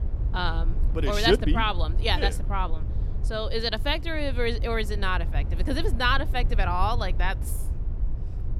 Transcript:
Um but or that's the be. problem. Yeah, yeah, that's the problem. So, is it effective or is, or is it not effective? Because if it's not effective at all, like that's